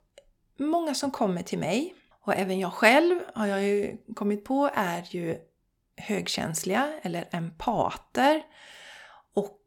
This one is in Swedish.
många som kommer till mig och även jag själv har jag ju kommit på är ju högkänsliga eller empater